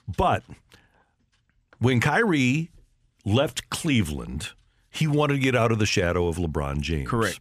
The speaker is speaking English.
but when Kyrie left Cleveland. He wanted to get out of the shadow of LeBron James. Correct.